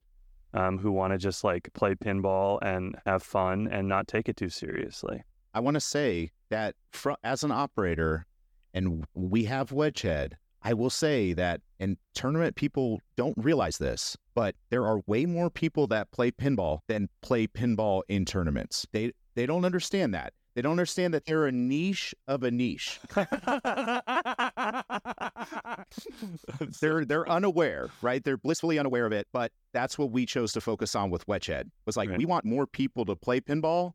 um, who want to just like play pinball and have fun and not take it too seriously. I want to say that fr- as an operator and we have Wedgehead. I will say that in tournament people don't realize this, but there are way more people that play pinball than play pinball in tournaments. They they don't understand that. They don't understand that they're a niche of a niche. they're, they're unaware, right? They're blissfully unaware of it. But that's what we chose to focus on with Wethead. was like, right. we want more people to play pinball.